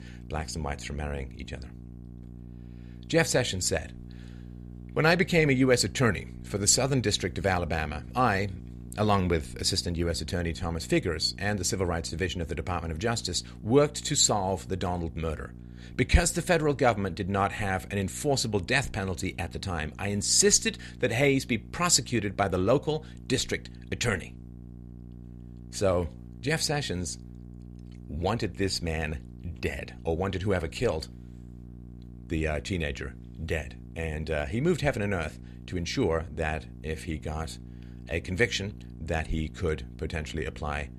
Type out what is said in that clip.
blacks and whites from marrying each other. Jeff Sessions said, When I became a U.S. Attorney for the Southern District of Alabama, I, along with Assistant U.S. Attorney Thomas Figures and the Civil Rights Division of the Department of Justice, worked to solve the Donald murder. Because the federal government did not have an enforceable death penalty at the time, I insisted that Hayes be prosecuted by the local district attorney. So, Jeff Sessions wanted this man dead, or wanted whoever killed the uh, teenager dead and uh, he moved heaven and earth to ensure that if he got a conviction that he could potentially apply